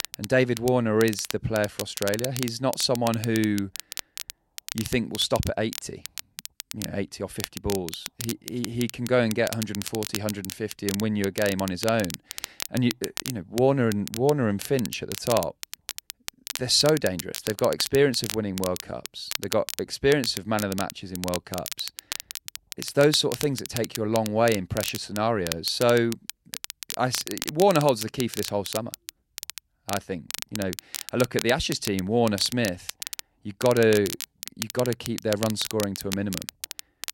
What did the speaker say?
And David Warner is the player for Australia. He's not someone who you think will stop at 80, you know, 80 or 50 balls. He he, he can go and get 140, 150 and win you a game on his own. And, you you know, Warner and Warner and Finch at the top. They're so dangerous. They've got experience of winning World Cups. They've got experience of man of the matches in World Cups. It's those sort of things that take you a long way in pressure scenarios. So I, Warner holds the key for this whole summer, I think. You know, I look at the Ashes team. Warner Smith. You gotta, you gotta keep their run scoring to a minimum.